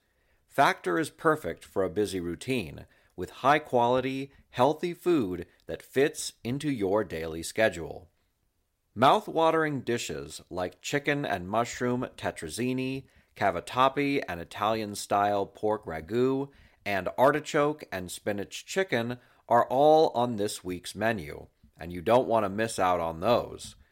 Factor is perfect for a busy routine with high-quality healthy food that fits into your daily schedule. Mouthwatering dishes like chicken and mushroom tetrazzini, cavatappi and Italian-style pork ragu, and artichoke and spinach chicken are all on this week's menu, and you don't want to miss out on those.